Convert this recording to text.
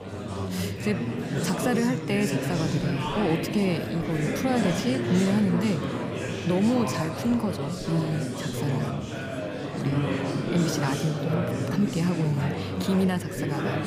이제 작사를 할때 작사가들이 어, 어떻게 이거를 풀어야 되지 고민을 하는데 너무 잘푼 거죠. 이 작사를 한 우리 MBC 라디오도 함께 하고 있는 김이나 작사가가